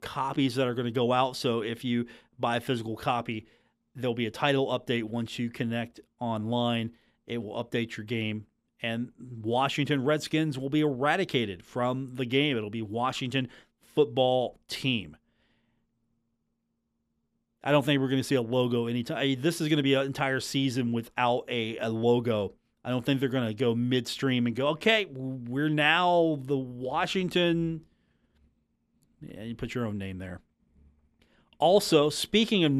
copies that are gonna go out. So if you buy a physical copy, there'll be a title update once you connect online. It will update your game and Washington Redskins will be eradicated from the game. It'll be Washington football team. I don't think we're gonna see a logo anytime. This is gonna be an entire season without a, a logo. I don't think they're gonna go midstream and go, okay, we're now the Washington and yeah, you put your own name there. Also, speaking of